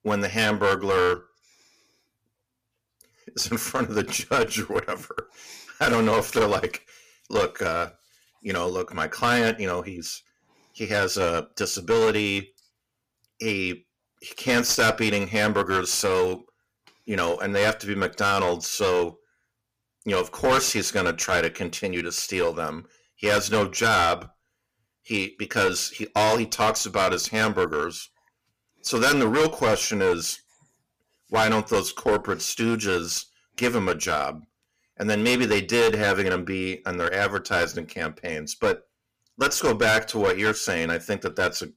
when the hamburger. Is in front of the judge or whatever. I don't know if they're like, look, uh, you know, look, my client, you know, he's he has a disability. He he can't stop eating hamburgers, so you know, and they have to be McDonald's, so you know, of course he's gonna try to continue to steal them. He has no job, he because he all he talks about is hamburgers. So then the real question is why don't those corporate stooges give him a job and then maybe they did having him be on their advertising campaigns but let's go back to what you're saying i think that that's a